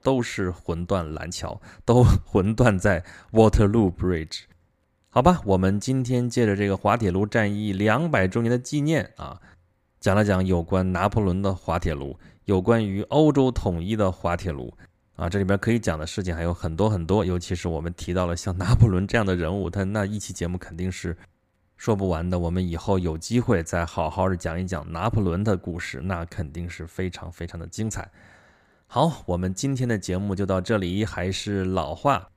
都是魂断蓝桥，都魂断在 Waterloo Bridge。好吧，我们今天借着这个滑铁卢战役两百周年的纪念啊，讲了讲有关拿破仑的滑铁卢。有关于欧洲统一的滑铁卢啊，这里边可以讲的事情还有很多很多，尤其是我们提到了像拿破仑这样的人物，他那一期节目肯定是说不完的。我们以后有机会再好好的讲一讲拿破仑的故事，那肯定是非常非常的精彩。好，我们今天的节目就到这里，还是老话